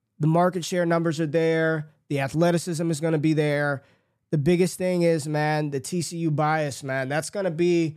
The market share numbers are there, the athleticism is gonna be there. The biggest thing is, man, the TCU bias, man. That's gonna be,